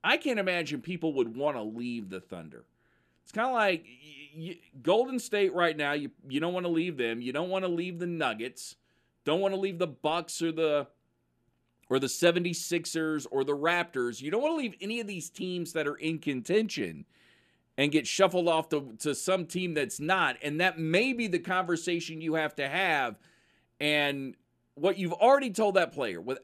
I can't imagine people would want to leave the Thunder. It's kind of like y- y- Golden State right now, you you don't want to leave them, you don't want to leave the Nuggets, don't want to leave the Bucks or the or the 76ers or the Raptors. You don't want to leave any of these teams that are in contention and get shuffled off to, to some team that's not. And that may be the conversation you have to have. And what you've already told that player,